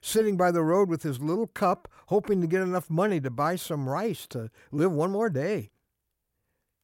sitting by the road with his little cup, hoping to get enough money to buy some rice to live one more day.